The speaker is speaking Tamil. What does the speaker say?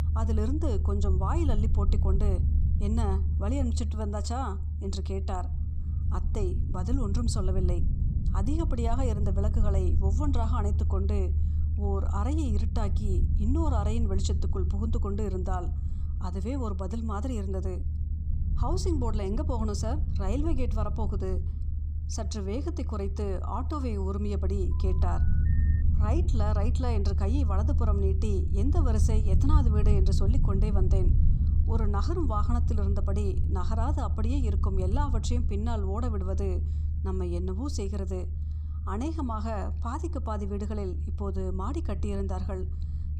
அதிலிருந்து கொஞ்சம் வாயில் அள்ளி போட்டி என்ன வழி அனுப்பிச்சிட்டு வந்தாச்சா என்று கேட்டார் அத்தை பதில் ஒன்றும் சொல்லவில்லை அதிகப்படியாக இருந்த விளக்குகளை ஒவ்வொன்றாக அணைத்துக்கொண்டு ஓர் அறையை இருட்டாக்கி இன்னொரு அறையின் வெளிச்சத்துக்குள் புகுந்து கொண்டு இருந்தால் அதுவே ஒரு பதில் மாதிரி இருந்தது ஹவுசிங் போர்டில் எங்கே போகணும் சார் ரயில்வே கேட் வரப்போகுது சற்று வேகத்தை குறைத்து ஆட்டோவை உரிமையபடி கேட்டார் ரைட்டில் ரைட்டில் என்று கையை வலது புறம் நீட்டி எந்த வரிசை எத்தனாவது வீடு என்று சொல்லி கொண்டே வந்தேன் ஒரு நகரும் வாகனத்தில் இருந்தபடி நகராது அப்படியே இருக்கும் எல்லாவற்றையும் பின்னால் ஓட விடுவது நம்மை என்னவோ செய்கிறது அநேகமாக பாதிக்கு பாதி வீடுகளில் இப்போது மாடி கட்டியிருந்தார்கள்